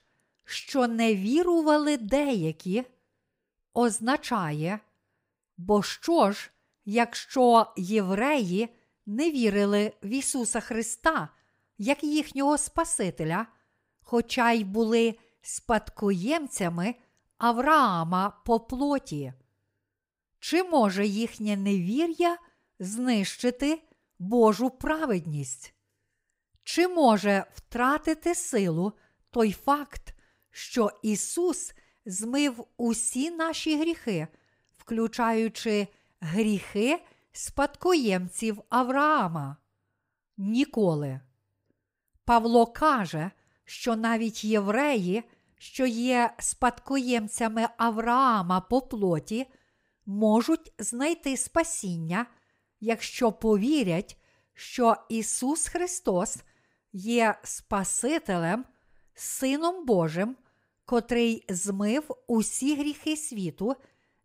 що не вірували деякі, означає, бо що ж, якщо євреї не вірили в Ісуса Христа, як їхнього Спасителя, хоча й були спадкоємцями Авраама по плоті, чи може їхнє невір'я знищити? Божу праведність, чи може втратити силу той факт, що Ісус змив усі наші гріхи, включаючи гріхи спадкоємців Авраама? Ніколи? Павло каже, що навіть євреї, що є спадкоємцями Авраама по плоті, можуть знайти спасіння. Якщо повірять, що Ісус Христос є Спасителем, Сином Божим, котрий змив усі гріхи світу